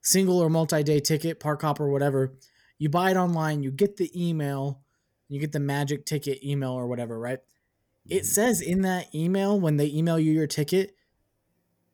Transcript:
single or multi day ticket, park hop or whatever. You buy it online, you get the email, you get the magic ticket email or whatever, right? Mm-hmm. It says in that email when they email you your ticket.